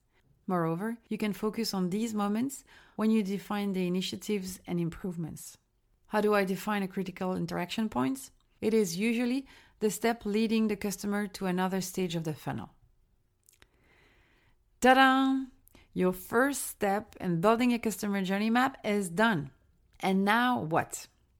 Moreover, you can focus on these moments when you define the initiatives and improvements. How do I define a critical interaction point? It is usually the step leading the customer to another stage of the funnel. Ta da! Your first step in building a customer journey map is done. And now what?